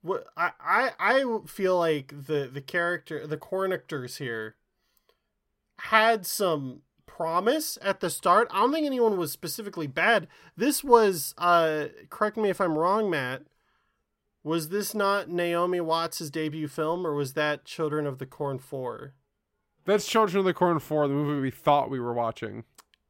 wh- I, I, I feel like the the character the cornictors here had some promise at the start. I don't think anyone was specifically bad. This was uh correct me if I'm wrong, Matt was this not naomi watts' debut film or was that children of the corn 4 that's children of the corn 4 the movie we thought we were watching